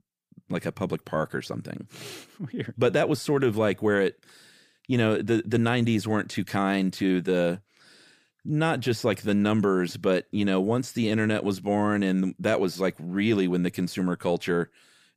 like a public park or something Weird. but that was sort of like where it you know the the 90s weren't too kind to the not just like the numbers, but you know, once the internet was born, and that was like really when the consumer culture